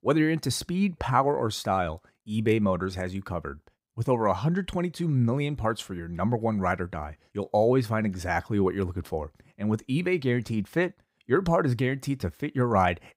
whether you're into speed, power, or style, eBay Motors has you covered. With over 122 million parts for your number one ride or die, you'll always find exactly what you're looking for. And with eBay Guaranteed Fit, your part is guaranteed to fit your ride